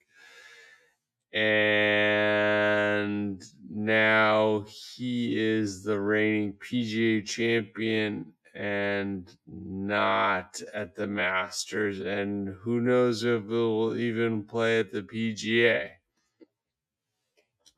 And now he is the reigning PGA champion, and not at the Masters. And who knows if he will even play at the PGA?